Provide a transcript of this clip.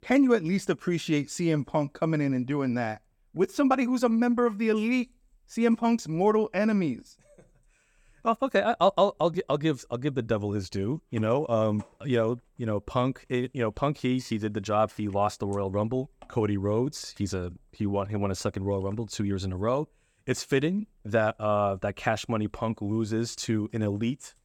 Can you at least appreciate CM Punk coming in and doing that with somebody who's a member of the elite? CM Punk's mortal enemies. Oh, okay. I, I'll, I'll, I'll give, I'll give, the devil his due. You know, um, you know, you know, punk, it, you know, punk. He, he, did the job. He lost the Royal Rumble. Cody Rhodes. He's a, he won, he won a second Royal Rumble two years in a row. It's fitting that, uh, that Cash Money Punk loses to an elite he